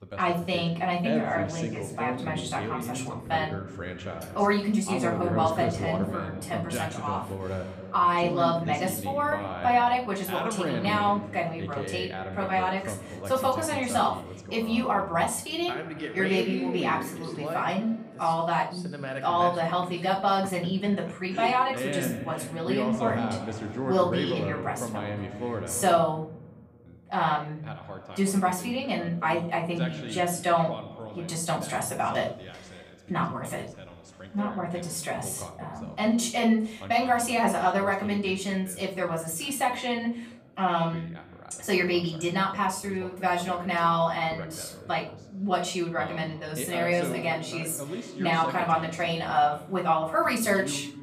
I think, and I think our link is slash well fed. Or you can just use our code wellfed 10 for 10% off. I love megaspore biotic, which is what we're taking now. Again we rotate probiotics. So focus on yourself. If you are breastfeeding, your baby will be absolutely fine. All that all the healthy gut bugs and even the prebiotics, which is what's really important, will be in your breast milk. So um, do some breastfeeding and I, I think you just don't you just don't stress about it. Not worth it. Not worth it to stress, um, and and Ben Garcia has other recommendations if there was a C section, um, so your baby did not pass through the vaginal canal, and like what she would recommend in those scenarios. Again, she's now kind of on the train of with all of her research.